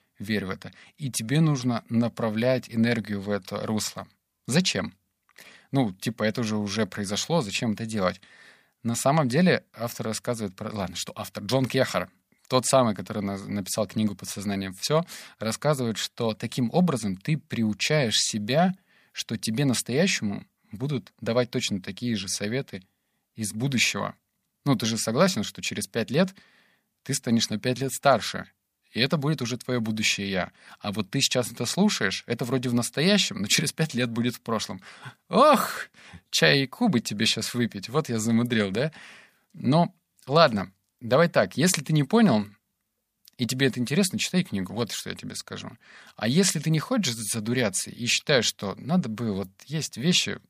верь в это и тебе нужно направлять энергию в это русло зачем ну типа это уже уже произошло зачем это делать на самом деле автор рассказывает про... ладно что автор Джон Кехар тот самый который написал книгу подсознанием все рассказывает что таким образом ты приучаешь себя что тебе настоящему будут давать точно такие же советы из будущего ну ты же согласен что через пять лет ты станешь на пять лет старше и это будет уже твое будущее я. А вот ты сейчас это слушаешь, это вроде в настоящем, но через пять лет будет в прошлом. Ох, чай и кубы тебе сейчас выпить. Вот я замудрил, да? Но ладно, давай так. Если ты не понял, и тебе это интересно, читай книгу. Вот что я тебе скажу. А если ты не хочешь задуряться и считаешь, что надо бы вот есть вещи